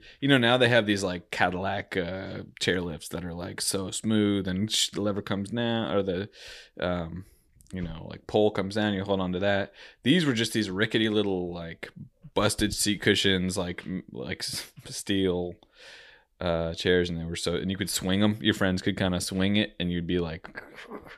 you know now they have these like cadillac uh, chair lifts that are like so smooth and the lever comes down or the um, you know like pole comes down you hold on to that these were just these rickety little like busted seat cushions like like steel uh, chairs and they were so and you could swing them your friends could kind of swing it and you'd be like